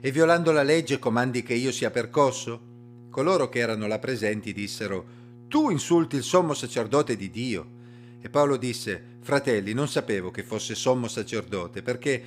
e violando la legge comandi che io sia percosso? Coloro che erano là presenti dissero, Tu insulti il sommo sacerdote di Dio. E Paolo disse, Fratelli, non sapevo che fosse sommo sacerdote perché,